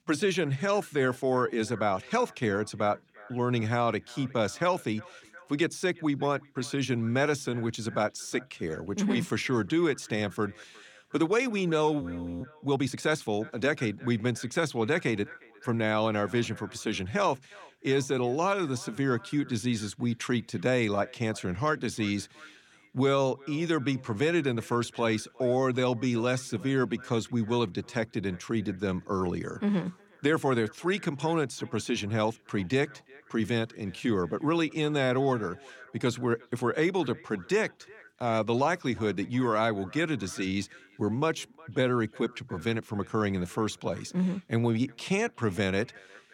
Precision health, therefore, is about healthcare. It's about Learning how to keep us healthy. If we get sick, we want precision medicine, which is about sick care, which mm-hmm. we for sure do at Stanford. But the way we know we'll be successful a decade, we've been successful a decade from now in our vision for precision health, is that a lot of the severe acute diseases we treat today, like cancer and heart disease, will either be prevented in the first place or they'll be less severe because we will have detected and treated them earlier. Mm-hmm. Therefore, there are three components to precision health predict, prevent and cure, but really in that order, because we're if we're able to predict uh, the likelihood that you or I will get a disease, we're much better equipped to prevent it from occurring in the first place. Mm-hmm. And when we can't prevent it,